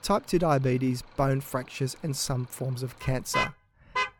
type 2 diabetes bone fractures and some forms of cancer